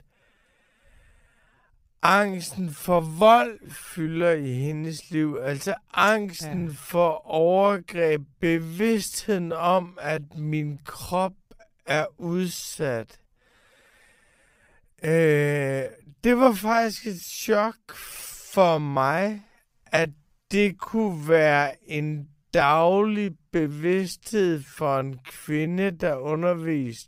angsten for vold fylder i hendes liv. Altså angsten ja. for overgreb, bevidstheden om, at min krop er udsat. Øh, det var faktisk et chok for mig, at det kunne være en daglig bevidsthed for en kvinde, der